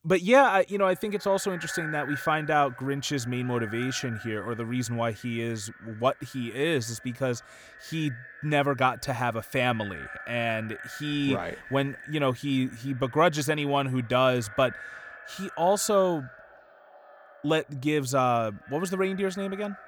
but yeah, you know, I think it's also interesting that we find out Grinch's main motivation here, or the reason why he is what he is, is because he never got to have a family, and he, right. when you know, he he begrudges anyone who does, but he also let gives. Uh, what was the reindeer's name again?